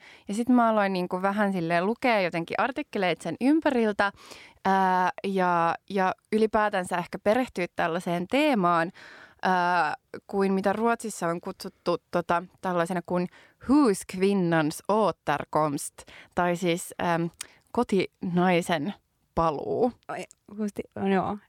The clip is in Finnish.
Ja sitten mä aloin niin kuin vähän silleen, lukea jotenkin artikkeleita sen ympäriltä äh, ja, ja ylipäätänsä ehkä perehtyä tällaiseen teemaan, Äh, kuin mitä Ruotsissa on kutsuttu tota, tällaisena kuin Huiskvinnan's o tai siis ähm, koti-naisen paluu. Muisti on joo,